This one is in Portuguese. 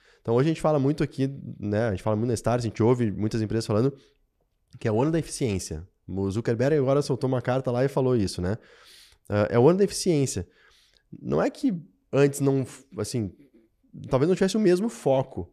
então hoje a gente fala muito aqui né a gente fala muito na a gente ouve muitas empresas falando que é o ano da eficiência O Zuckerberg agora soltou uma carta lá e falou isso né é o ano da eficiência não é que antes não assim talvez não tivesse o mesmo foco,